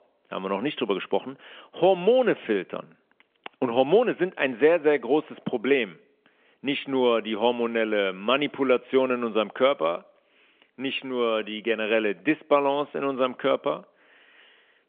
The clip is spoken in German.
haben wir noch nicht drüber gesprochen Hormone filtern und Hormone sind ein sehr sehr großes Problem nicht nur die hormonelle Manipulation in unserem Körper, nicht nur die generelle Disbalance in unserem Körper,